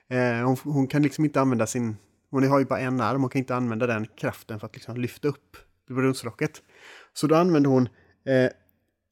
Hon kan liksom inte använda sin, hon har ju bara en arm, hon kan inte använda den kraften för att liksom lyfta upp brunnslocket. Så då använder hon